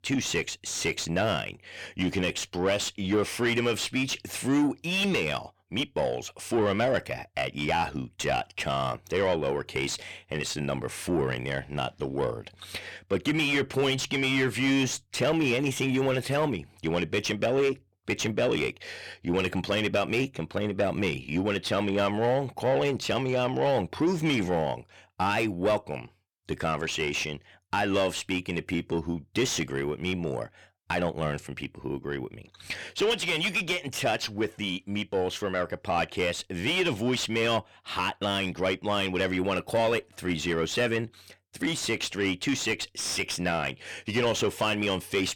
2669. You can express your freedom of speech through email. Meatballs for America at yahoo.com. They're all lowercase and it's the number four in there, not the word. But give me your points, give me your views, tell me anything you want to tell me. You want to bitch and bellyache? Bitch and bellyache. You want to complain about me? Complain about me. You want to tell me I'm wrong? Call in, tell me I'm wrong. Prove me wrong. I welcome the conversation. I love speaking to people who disagree with me more. I don't learn from people who agree with me. So, once again, you can get in touch with the Meatballs for America podcast via the voicemail, hotline, gripe line, whatever you want to call it, 307 363 2669. You can also find me on